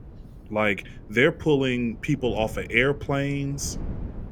Like they're pulling people off of airplanes.